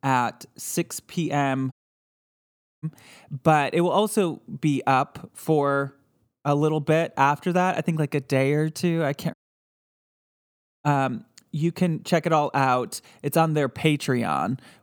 at 6 p.m time but it will also be up for a little bit after that i think like a day or two i can't um you can check it all out it's on their patreon